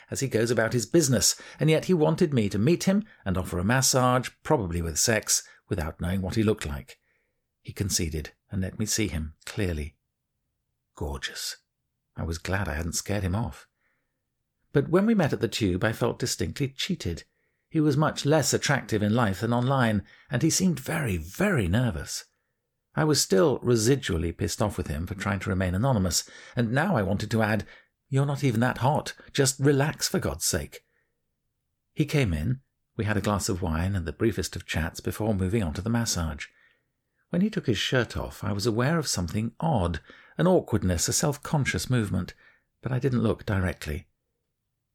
as he goes about his business and yet he wanted me to meet him and offer a massage probably with sex without knowing what he looked like he conceded and let me see him clearly gorgeous I was glad I hadn't scared him off. But when we met at the Tube, I felt distinctly cheated. He was much less attractive in life than online, and he seemed very, very nervous. I was still residually pissed off with him for trying to remain anonymous, and now I wanted to add, You're not even that hot. Just relax, for God's sake. He came in. We had a glass of wine and the briefest of chats before moving on to the massage. When he took his shirt off, I was aware of something odd an awkwardness a self-conscious movement but i didn't look directly